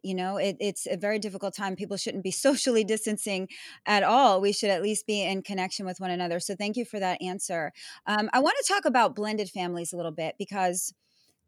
You know, it, it's a very difficult time. People shouldn't be socially distancing at all. We should at least be in connection with one another. So thank you for that answer. Um, I want to talk about blended families a little bit because